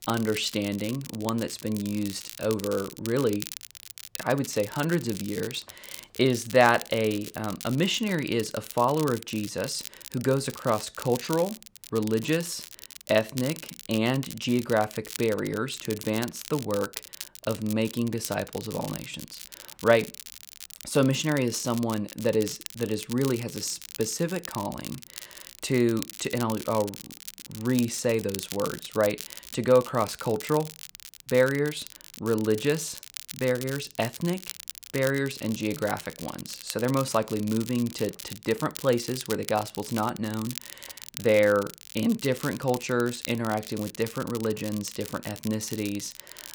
understanding, one that's been used over really, I would say hundreds of years, is that a um, a missionary is a follower of Jesus who goes across cultural, religious, ethnic, and geographic barriers to advance the work of making disciples of all nations. right? So a missionary is someone that is that is really has a specific calling. To, and I'll, I'll re say those words, right? To go across cultural barriers, religious barriers, ethnic barriers, and geographic ones. So they're most likely moving to, to different places where the gospel's not known. They're in different cultures, interacting with different religions, different ethnicities,